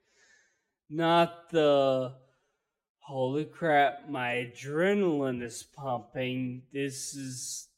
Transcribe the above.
Not the, "Holy crap, my adrenaline is pumping. This is